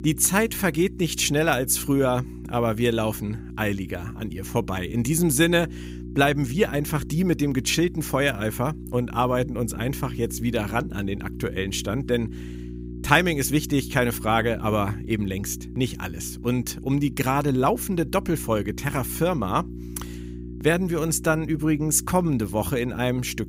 Die Zeit vergeht nicht schneller als früher, aber wir laufen eiliger an ihr vorbei. In diesem Sinne bleiben wir einfach die mit dem gechillten Feuereifer und arbeiten uns einfach jetzt wieder ran an den aktuellen Stand. Denn Timing ist wichtig, keine Frage, aber eben längst nicht alles. Und um die gerade laufende Doppelfolge Terra Firma werden wir uns dann übrigens kommende Woche in einem